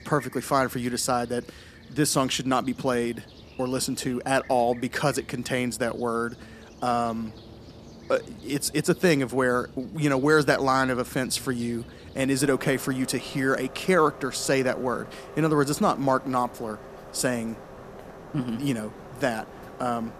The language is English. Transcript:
perfectly fine for you to decide that this song should not be played. Or listen to at all because it contains that word. Um, it's it's a thing of where you know where is that line of offense for you, and is it okay for you to hear a character say that word? In other words, it's not Mark Knopfler saying, mm-hmm. you know, that. Um,